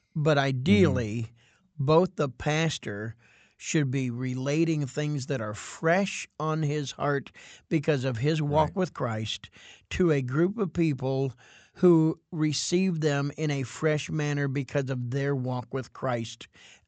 but ideally mm-hmm. both the pastor should be relating things that are fresh on his heart because of his walk right. with Christ to a group of people who receive them in a fresh manner because of their walk with Christ